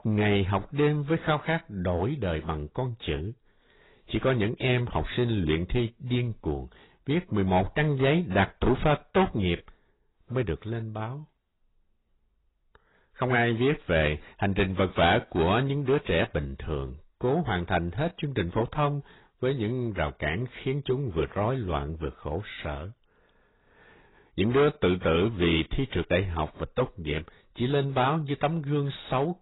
ngày học đêm với khao khát đổi đời bằng con chữ. Chỉ có những em học sinh luyện thi điên cuồng viết 11 trang giấy đạt thủ pha tốt nghiệp mới được lên báo. Không ai viết về hành trình vật vả của những đứa trẻ bình thường cố hoàn thành hết chương trình phổ thông với những rào cản khiến chúng vừa rối loạn vừa khổ sở. Những đứa tự tử vì thi trượt đại học và tốt nghiệp chỉ lên báo như tấm gương xấu